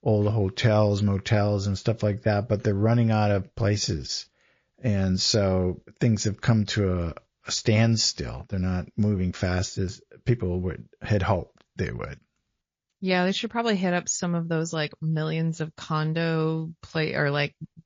Old hotels, motels, and stuff like that, but they're running out of places. And so things have come to a, a standstill. They're not moving fast as people would, had hoped they would. Yeah, they should probably hit up some of those like millions of condo play, or like